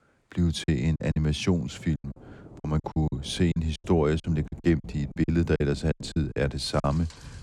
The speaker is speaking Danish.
blive til en animationsfilm, hvor man kunne se en historie, som ligger gemt i et billede, der ellers altid er det samme